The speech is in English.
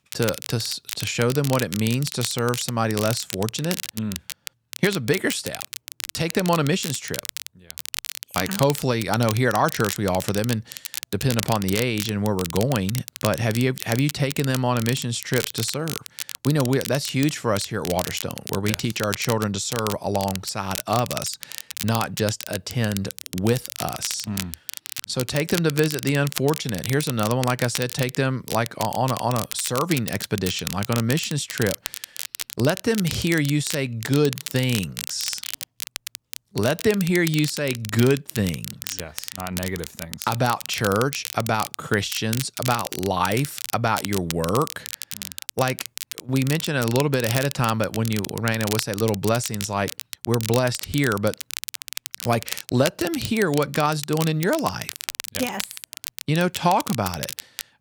to, to to show them what it means to serve somebody less fortunate? Mm. Here's a bigger step. Take them on a missions trip. Yeah, like hopefully, I know here at our church we offer them, and depend upon the age and where we're going. But have you have you taken them on a missions trips to serve? We know we that's huge for us here at Waterstone, where we teach our children to serve alongside of us, not just attend with us. Mm. So take them to visit the unfortunate. Here's another one. Like I said, take them like on on a serving expedition, like on a missions trip. Let them hear you say good things. Let them hear you say good things. Yes, not negative things. About church, about Christians, about life, about your work. Mm. Like we mentioned a little bit ahead of time, but when you Randy will say little blessings, like we're blessed here, but like let them hear what God's doing in your life. Yep. Yes. You know, talk about it.